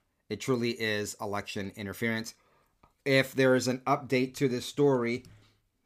It truly is election interference. If there is an update to this story,